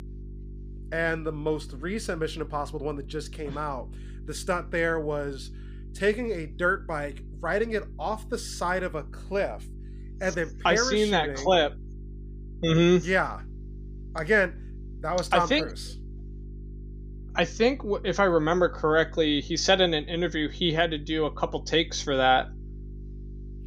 and the most recent mission impossible the one that just came out the stunt there was taking a dirt bike riding it off the side of a cliff and then i've seen that clip mm-hmm. yeah again that was Tom Cruise. I think, Bruce. I think w- if I remember correctly, he said in an interview he had to do a couple takes for that.